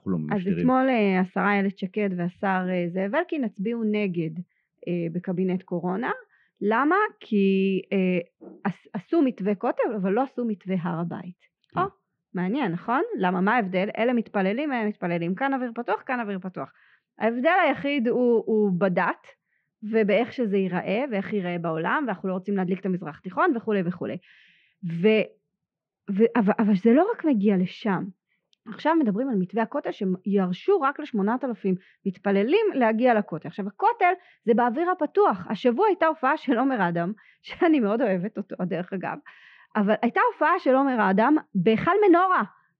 לא ממשתרים. אז אתמול השרה uh, אילת שקד והשר זאב אלקין הצביעו נגד uh, בקבינט קורונה. למה? כי uh, עשו מתווה כותל, אבל לא עשו מתווה הר הבית. או, mm-hmm. oh, מעניין, נכון? למה, מה ההבדל? אלה מתפללים, אלה מתפללים. כאן אוויר פתוח, כאן אוויר פתוח. ההבדל היחיד הוא, הוא בדת ובאיך שזה ייראה ואיך ייראה בעולם ואנחנו לא רוצים להדליק את המזרח התיכון וכולי וכולי ו, ו, אבל, אבל זה לא רק מגיע לשם עכשיו מדברים על מתווה הכותל שירשו רק לשמונת אלפים מתפללים להגיע לכותל עכשיו הכותל זה באוויר הפתוח השבוע הייתה הופעה של עומר אדם שאני מאוד אוהבת אותו דרך אגב אבל הייתה הופעה של עומר אדם בחל מנורה